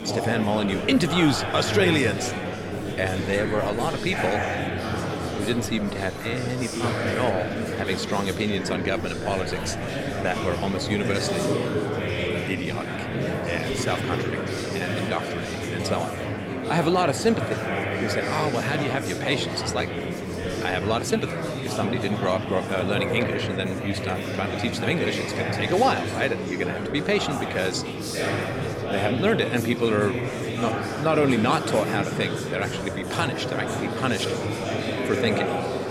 Stefan Molyneux interviews Australians. And there were a lot of people who didn't seem to have any problem at all having strong opinions on government and politics that were almost universally idiotic and self contradictory and indoctrinated and so on. I have a lot of sympathy. People say, oh, well, how do you have your patience? It's like, I have a lot of sympathy. If somebody didn't grow up uh, learning English and then you start trying to teach them English, it's going to take a while, right? And you're going to have to be patient because they haven't learned it. And people are not not only not taught how to think they're actually be punished they're actively punished for thinking